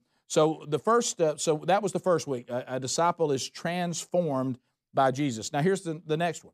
so the first step, so that was the first week a, a disciple is transformed by jesus now here's the, the next